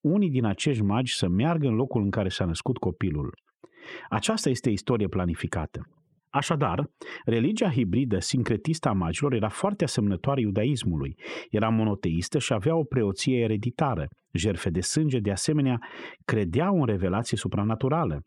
unii din acești magi să meargă în locul în care s-a născut copilul. Aceasta este istorie planificată. Așadar, religia hibridă sincretistă a magilor era foarte asemănătoare iudaismului, era monoteistă și avea o preoție ereditară. Jerfe de sânge, de asemenea, credeau în revelație supranaturală,